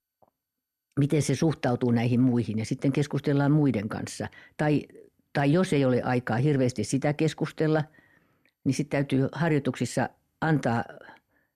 miten se suhtautuu näihin muihin, ja sitten keskustellaan muiden kanssa. Tai, tai jos ei ole aikaa hirveästi sitä keskustella, niin sitten täytyy harjoituksissa antaa